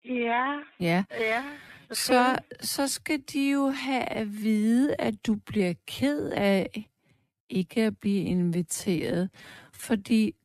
Ja. ja. ja okay. så, så skal de jo have at vide, at du bliver ked af ikke at blive inviteret. Fordi